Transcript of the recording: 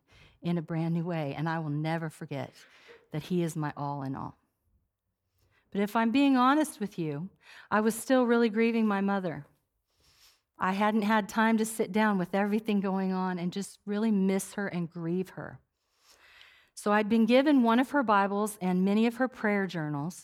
in a brand new way. And I will never forget that he is my all in all. But if I'm being honest with you, I was still really grieving my mother. I hadn't had time to sit down with everything going on and just really miss her and grieve her. So I'd been given one of her Bibles and many of her prayer journals